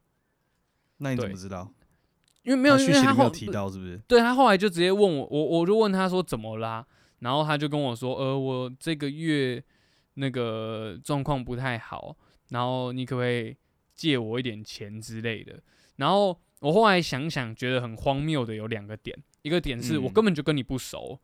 。那你怎么知道？因为没有讯、啊、息没有提到是不是？对他后来就直接问我，我我就问他说怎么啦、啊？然后他就跟我说，呃，我这个月那个状况不太好，然后你可不可以借我一点钱之类的？然后。我后来想想，觉得很荒谬的有两个点，一个点是我根本就跟你不熟